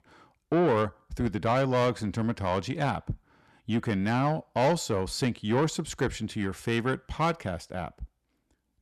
or through the Dialogues in Dermatology app. You can now also sync your subscription to your favorite podcast app.